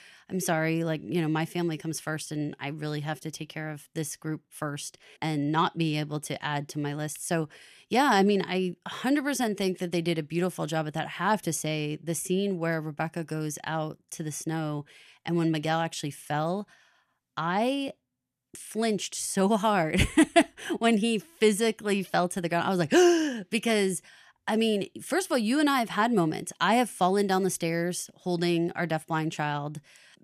I'm sorry, like, you know, my family comes first and I really have to take care of this group first and not be able to add to my list. So, yeah, I mean, I 100% think that they did a beautiful job at that. I have to say, the scene where Rebecca goes out to the snow and when Miguel actually fell, I flinched so hard when he physically fell to the ground. I was like, because i mean first of all you and i have had moments i have fallen down the stairs holding our deafblind child